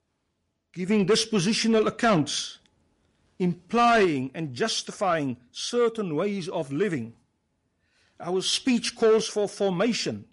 Giving dispositional accounts, implying and justifying certain ways of living. Our speech calls for formation